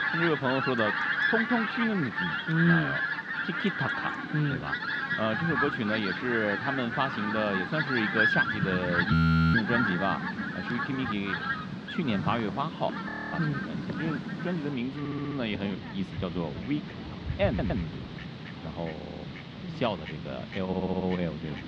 像这位朋友说的通通 n g tong t n a g i n a tikita ka”，对吧？呃，这首歌曲呢也是他们发行的，也算是一个夏季的音乐专辑吧。啊，是 w i k i m i k i 去年八月八号发行的专辑。这专辑的名字呢也很有意思，叫做 “Week End”。然后。笑的这个 L O L 这个